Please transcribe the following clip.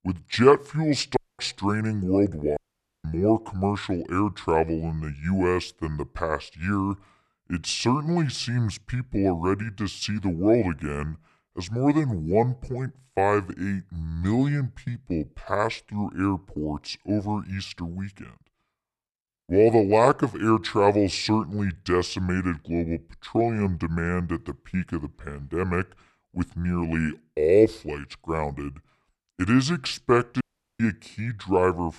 With jet fuel stocks draining worldwide more commercial air travel in the US than the past year, it certainly seems people are ready to see the world again as more than 1.58 million people passed through airports over Easter weekend. While the lack of air travel certainly decimated global petroleum demand at the peak of the pandemic, with nearly all flights grounded, it is expected be a key driver